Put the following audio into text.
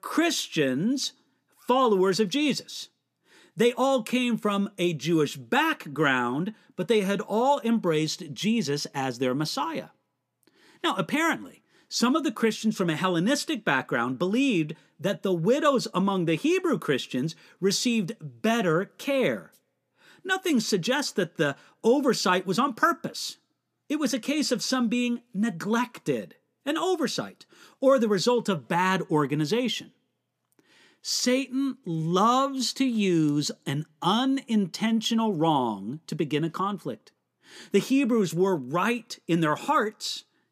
Christians, followers of Jesus. They all came from a Jewish background, but they had all embraced Jesus as their Messiah. Now, apparently, some of the Christians from a Hellenistic background believed that the widows among the Hebrew Christians received better care. Nothing suggests that the oversight was on purpose. It was a case of some being neglected, an oversight, or the result of bad organization. Satan loves to use an unintentional wrong to begin a conflict. The Hebrews were right in their hearts.